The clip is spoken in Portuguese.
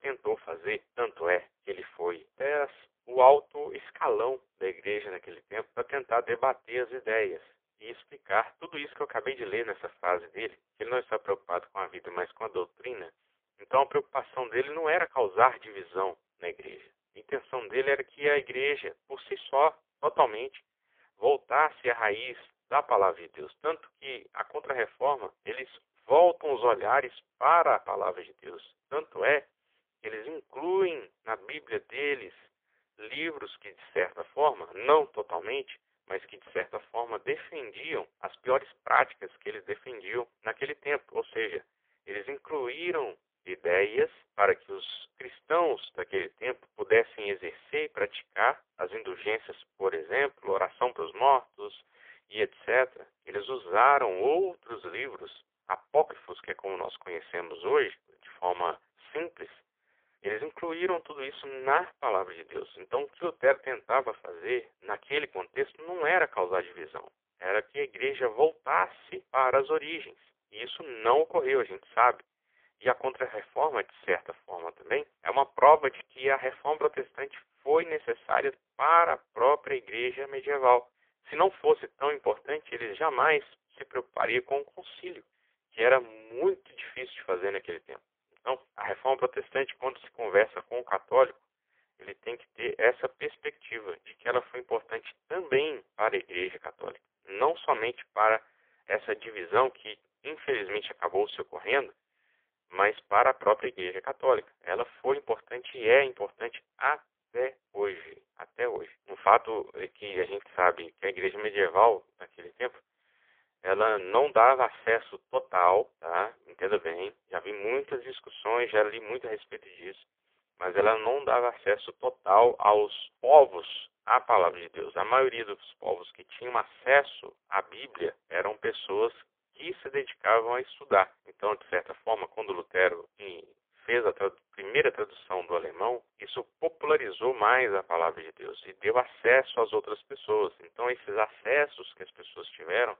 tentou fazer, tanto é que ele foi até as, o alto escalão da igreja naquele tempo para tentar debater as ideias e explicar tudo isso que eu acabei de ler nessa frase dele, que ele não está preocupado com a vida, mas com a doutrina. Então a preocupação dele não era causar divisão na igreja. A intenção dele era que a igreja, por si só, totalmente voltasse à raiz da palavra de Deus, tanto que a Contrarreforma, eles voltam os olhares para a palavra de Deus. Tanto é que eles incluem na Bíblia deles livros que de certa forma, não totalmente, mas que de certa forma defendiam as piores práticas que eles defendiam naquele tempo, ou seja, eles incluíram Ideias para que os cristãos daquele tempo pudessem exercer e praticar as indulgências, por exemplo, oração para os mortos e etc. Eles usaram outros livros apócrifos, que é como nós conhecemos hoje, de forma simples, eles incluíram tudo isso na palavra de Deus. Então, o que Lutero tentava fazer naquele contexto não era causar divisão, era que a igreja voltasse para as origens. E isso não ocorreu, a gente sabe e a contra-reforma, de certa forma, também, é uma prova de que a reforma protestante foi necessária para a própria igreja medieval. Se não fosse tão importante, eles jamais se preocupariam com o concílio, que era muito difícil de fazer naquele tempo. Então, a reforma protestante, quando se conversa com o católico, ele tem que ter essa perspectiva de que ela foi importante também para a igreja católica, não somente para essa divisão que, infelizmente, acabou se ocorrendo, mas para a própria Igreja Católica. Ela foi importante e é importante até hoje, até hoje. Um fato é que a gente sabe que a igreja medieval, naquele tempo, ela não dava acesso total, tá? Entenda bem, já vi muitas discussões, já li muito a respeito disso, mas ela não dava acesso total aos povos à palavra de Deus. A maioria dos povos que tinham acesso à Bíblia eram pessoas que se dedicavam a estudar. Então, de certa forma, quando Lutero fez a tradu- primeira tradução do alemão, isso popularizou mais a palavra de Deus e deu acesso às outras pessoas. Então, esses acessos que as pessoas tiveram